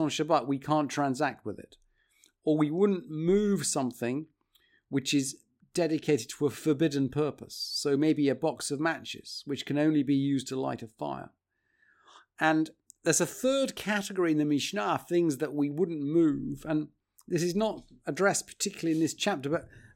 on Shabbat, we can't transact with it. Or we wouldn't move something which is dedicated to a forbidden purpose. So maybe a box of matches, which can only be used to light a fire. And there's a third category in the Mishnah, things that we wouldn't move. And this is not addressed particularly in this chapter, but